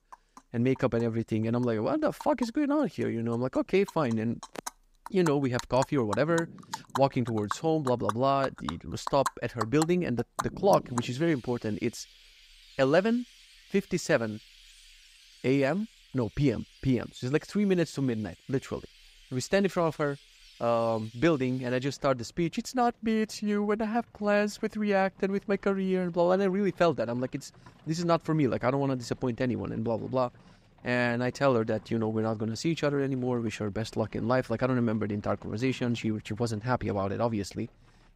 and makeup and everything. And I'm like, what the fuck is going on here? You know, I'm like, okay, fine. And you know, we have coffee or whatever, walking towards home, blah blah blah. we stop at her building, and the, the clock, which is very important, it's eleven fifty-seven a.m no pm pm so it's like three minutes to midnight literally we stand in front of her um, building and i just start the speech it's not me it's you And i have class with react and with my career and blah, blah and i really felt that i'm like it's this is not for me like i don't want to disappoint anyone and blah blah blah and i tell her that you know we're not gonna see each other anymore wish her best luck in life like i don't remember the entire conversation she, she wasn't happy about it obviously